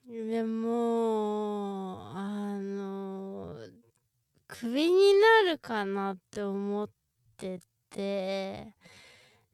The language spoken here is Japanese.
でもあのクビになるかなって思って